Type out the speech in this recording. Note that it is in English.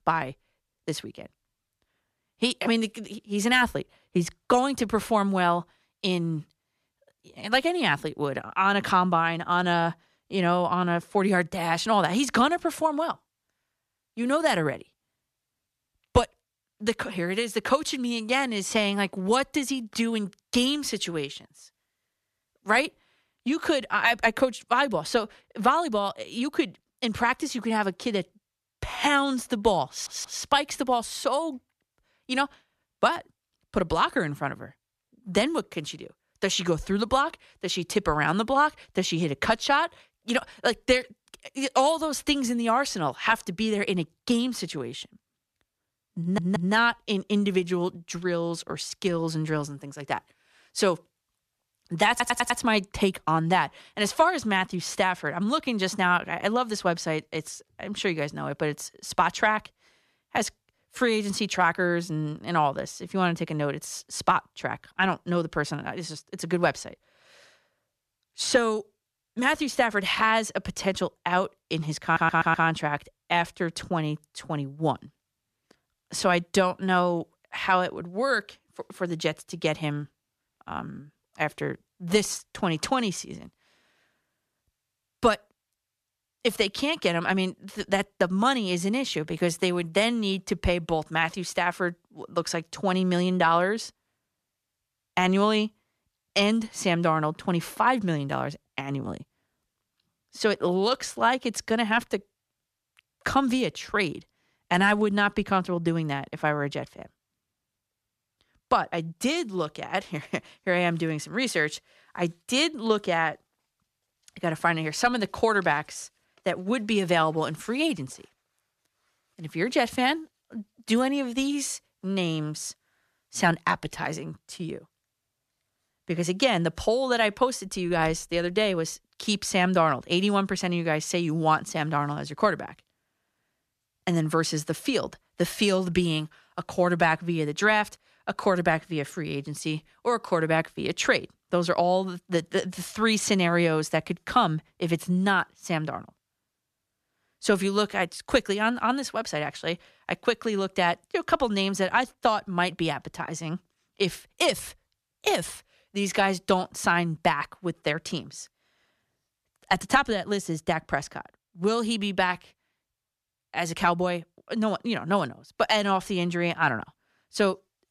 by this weekend. He, I mean, he's an athlete. He's going to perform well in, like any athlete would, on a combine on a. You know, on a 40 yard dash and all that, he's gonna perform well. You know that already. But the co- here it is the coach in me again is saying, like, what does he do in game situations? Right? You could, I, I coached volleyball. So, volleyball, you could, in practice, you could have a kid that pounds the ball, spikes the ball so, you know, but put a blocker in front of her. Then what can she do? Does she go through the block? Does she tip around the block? Does she hit a cut shot? you know like there all those things in the arsenal have to be there in a game situation not in individual drills or skills and drills and things like that so that's my take on that and as far as matthew stafford i'm looking just now i love this website it's i'm sure you guys know it but it's spot track has free agency trackers and and all this if you want to take a note it's spot track i don't know the person it's just it's a good website so Matthew Stafford has a potential out in his contract after 2021. So I don't know how it would work for, for the Jets to get him um, after this 2020 season. But if they can't get him, I mean th- that the money is an issue because they would then need to pay both Matthew Stafford what looks like 20 million dollars annually and Sam Darnold 25 million dollars annually. So it looks like it's gonna have to come via trade and I would not be comfortable doing that if I were a jet fan but I did look at here here I am doing some research I did look at I got to find out here some of the quarterbacks that would be available in free agency and if you're a jet fan do any of these names sound appetizing to you because again the poll that I posted to you guys the other day was Keep Sam Darnold. Eighty-one percent of you guys say you want Sam Darnold as your quarterback. And then versus the field, the field being a quarterback via the draft, a quarterback via free agency, or a quarterback via trade. Those are all the, the, the three scenarios that could come if it's not Sam Darnold. So if you look at quickly on on this website, actually, I quickly looked at you know, a couple names that I thought might be appetizing if if if these guys don't sign back with their teams. At the top of that list is Dak Prescott. Will he be back as a Cowboy? No one, you know, no one knows. But and off the injury, I don't know. So